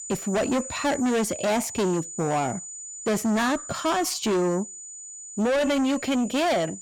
If what your partner is asking you for does not cost you more than you can give,